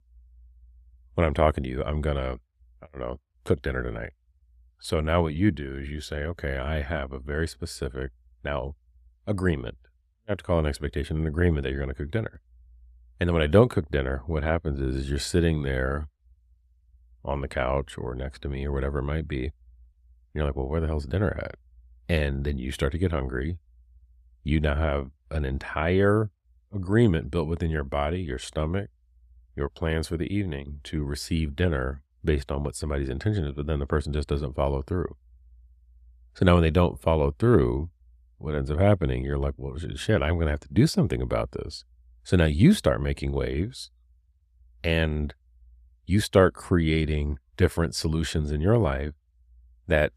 when I'm talking to you, I'm going to, I don't know, cook dinner tonight. So, now what you do is you say, okay, I have a very specific now agreement. You have to call an expectation an agreement that you're going to cook dinner. And then when I don't cook dinner, what happens is, is you're sitting there. On the couch or next to me or whatever it might be. You're like, well, where the hell's dinner at? And then you start to get hungry. You now have an entire agreement built within your body, your stomach, your plans for the evening to receive dinner based on what somebody's intention is. But then the person just doesn't follow through. So now when they don't follow through, what ends up happening? You're like, well, shit, I'm going to have to do something about this. So now you start making waves and you start creating different solutions in your life that